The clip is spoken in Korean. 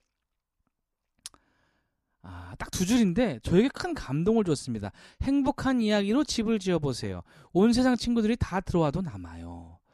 아, 딱두 줄인데, 저에게 큰 감동을 줬습니다. 행복한 이야기로 집을 지어보세요. 온 세상 친구들이 다 들어와도 남아요.